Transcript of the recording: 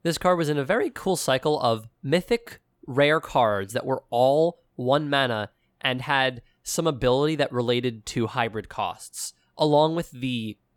This card was in a very cool cycle of mythic rare cards that were all one mana and had some ability that related to hybrid costs, along with the